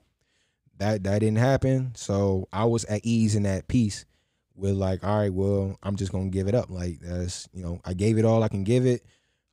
that, that didn't happen so i was at ease and at peace with like all right well i'm just gonna give it up like that's you know i gave it all i can give it